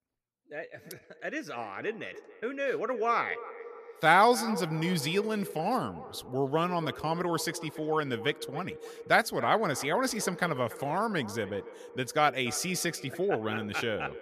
Uh, it is odd, isn't it? Who knew? What a why? Thousands of New Zealand farms were run on the Commodore 64 and the Vic 20. That's what I want to see. I want to see some kind of a farm exhibit that's got a C64 running the show.